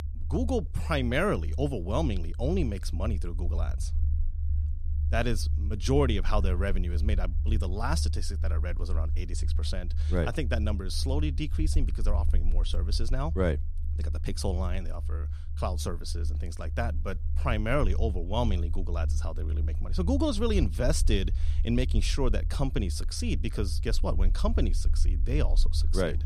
Google primarily, overwhelmingly only makes money through Google Ads. That is majority of how their revenue is made. I believe the last statistic that I read was around 86%. Right. I think that number is slowly decreasing because they're offering more services now. Right. They got the Pixel line, they offer cloud services and things like that. But primarily, overwhelmingly, Google Ads is how they really make money. So Google is really invested in making sure that companies succeed because guess what? When companies succeed, they also succeed. Right.